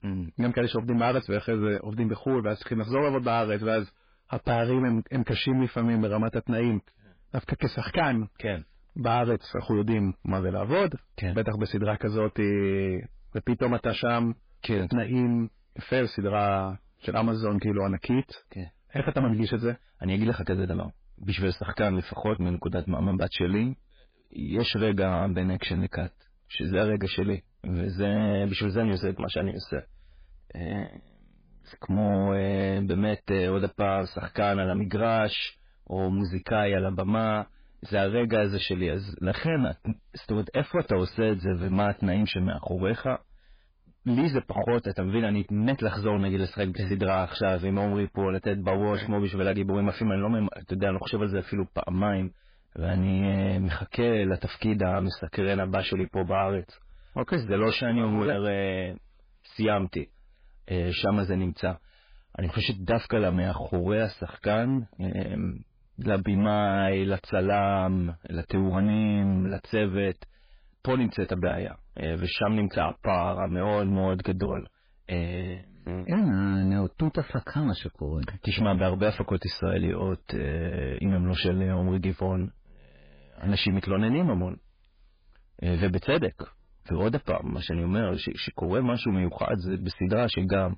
כאלה שעובדים בארץ, ואחרי זה עובדים בחו"ל, ואז צריכים לחזור לעבוד בארץ, ואז הפערים הם קשים לפעמים ברמת התנאים. דווקא כשחקן ‫-כן. בארץ אנחנו יודעים מה זה לעבוד, ‫-כן. בטח בסדרה כזאת, ופתאום אתה שם, כן. תנאים, יפה, סדרה של אמזון כאילו ענקית, ‫-כן. איך אתה מרגיש את זה? אני אגיד לך כזה דבר, בשביל שחקן לפחות מנקודת המבט שלי, יש רגע בין אקשן לקאט, שזה הרגע שלי, ובשביל זה אני עושה את מה שאני עושה. זה כמו באמת עוד פעם שחקן על המגרש. או מוזיקאי על הבמה, זה הרגע הזה שלי. אז לכן, את, זאת אומרת, איפה אתה עושה את זה ומה התנאים שמאחוריך? לי זה פחות, אתה מבין, אני מת לחזור נגיד לשחק okay. בסדרה עכשיו עם עומרי פה, לתת ב okay. כמו בשביל הגיבורים עפים, אני לא, אתה יודע, אני לא חושב על זה אפילו פעמיים, ואני okay. uh, מחכה לתפקיד המסקרן הבא שלי פה בארץ. אוקיי, okay. זה לא שאני אומר, okay. uh, סיימתי, uh, שם זה נמצא. אני חושב שדווקא למאחורי השחקן, okay. uh, לבימאי, לצלם, לטהורנים, לצוות, פה נמצאת הבעיה. ושם נמצא הפער המאוד מאוד גדול. כן, הנאותות הפקה מה שקורה. תשמע, בהרבה הפקות ישראליות, אם הן לא של עמרי גברון, אנשים מתלוננים המון, ובצדק. ועוד פעם, מה שאני אומר, ש- שקורה משהו מיוחד, זה בסדרה שגם,